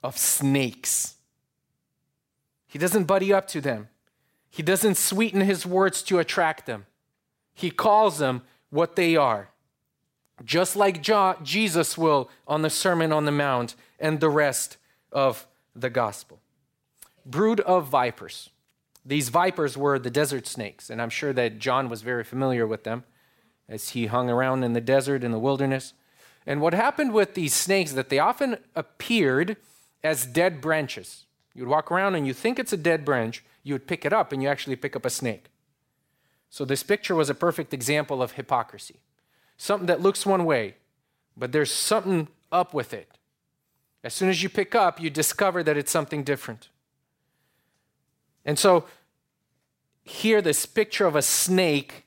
of snakes. He doesn't buddy up to them, he doesn't sweeten his words to attract them. He calls them what they are. Just like John, Jesus will on the Sermon on the Mount and the rest of the gospel. Brood of vipers. These vipers were the desert snakes, and I'm sure that John was very familiar with them as he hung around in the desert, in the wilderness. And what happened with these snakes is that they often appeared as dead branches. You'd walk around and you think it's a dead branch, you'd pick it up and you actually pick up a snake. So this picture was a perfect example of hypocrisy something that looks one way but there's something up with it as soon as you pick up you discover that it's something different and so here this picture of a snake